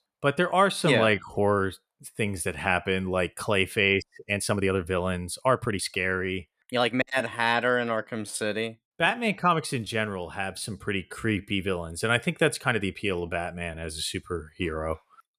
but there are some yeah. like horror Things that happen, like Clayface and some of the other villains, are pretty scary. Yeah, like Mad Hatter in Arkham City. Batman comics in general have some pretty creepy villains, and I think that's kind of the appeal of Batman as a superhero.